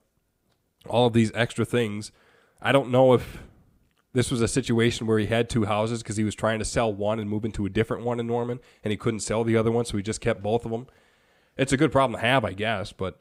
all of these extra things. I don't know if this was a situation where he had two houses because he was trying to sell one and move into a different one in Norman, and he couldn't sell the other one, so he just kept both of them. It's a good problem to have, I guess, but